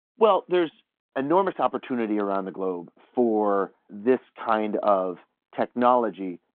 Well, there's enormous opportunity around the globe for this kind of technology